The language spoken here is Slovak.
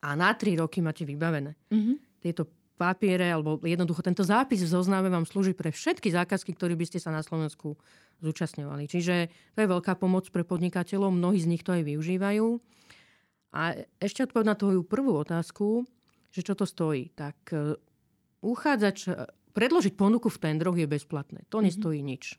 a na tri roky máte vybavené. Mm-hmm. Tieto papiere, alebo jednoducho tento zápis v vám slúži pre všetky zákazky, ktorí by ste sa na Slovensku zúčastňovali. Čiže to je veľká pomoc pre podnikateľov, mnohí z nich to aj využívajú. A ešte odpoved na toho ju prvú otázku, že čo to stojí. Tak uhádzač, predložiť ponuku v ten droh je bezplatné. To mm-hmm. nestojí nič.